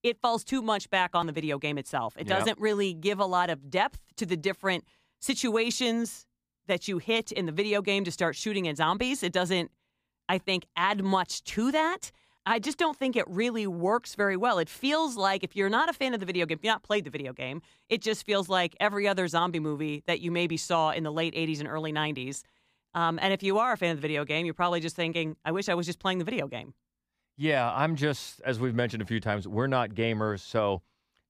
it falls too much back on the video game itself. It yeah. doesn't really give a lot of depth to the different situations that you hit in the video game to start shooting at zombies. It doesn't, I think, add much to that. I just don't think it really works very well. It feels like if you're not a fan of the video game, if you've not played the video game, it just feels like every other zombie movie that you maybe saw in the late '80s and early '90s. Um, and if you are a fan of the video game you're probably just thinking i wish i was just playing the video game yeah i'm just as we've mentioned a few times we're not gamers so